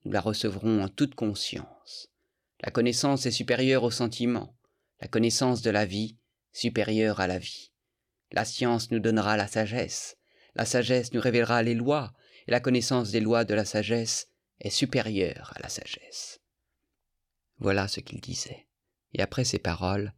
nous la recevrons en toute conscience. La connaissance est supérieure au sentiment, la connaissance de la vie supérieure à la vie. La science nous donnera la sagesse, la sagesse nous révélera les lois, et la connaissance des lois de la sagesse est supérieure à la sagesse. Voilà ce qu'il disait. Et après ces paroles,